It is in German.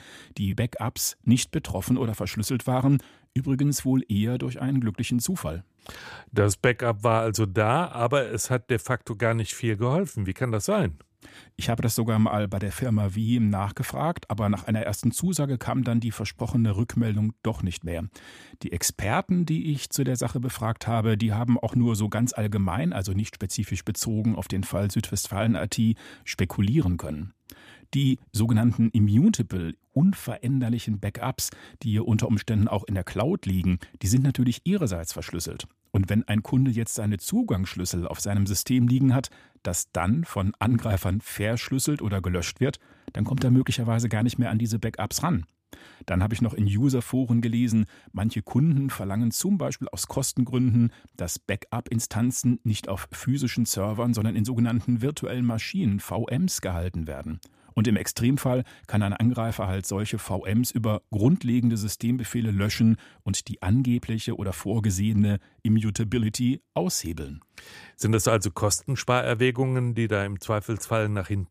die Backups nicht betroffen oder verschlüsselt waren, übrigens wohl eher durch einen glücklichen Zufall. Das Backup war also da, aber es hat de facto gar nicht viel geholfen. Wie kann das sein? Ich habe das sogar mal bei der Firma Wiem nachgefragt, aber nach einer ersten Zusage kam dann die versprochene Rückmeldung doch nicht mehr. Die Experten, die ich zu der Sache befragt habe, die haben auch nur so ganz allgemein, also nicht spezifisch bezogen auf den Fall Südwestfalen-IT spekulieren können. Die sogenannten Immutable, unveränderlichen Backups, die hier unter Umständen auch in der Cloud liegen, die sind natürlich ihrerseits verschlüsselt. Und wenn ein Kunde jetzt seine Zugangsschlüssel auf seinem System liegen hat, das dann von Angreifern verschlüsselt oder gelöscht wird, dann kommt er möglicherweise gar nicht mehr an diese Backups ran. Dann habe ich noch in Userforen gelesen, manche Kunden verlangen zum Beispiel aus Kostengründen, dass Backup-Instanzen nicht auf physischen Servern, sondern in sogenannten virtuellen Maschinen, VMs, gehalten werden. Und im Extremfall kann ein Angreifer halt solche VMs über grundlegende Systembefehle löschen und die angebliche oder vorgesehene Immutability aushebeln. Sind das also Kostensparerwägungen, die da im Zweifelsfall nach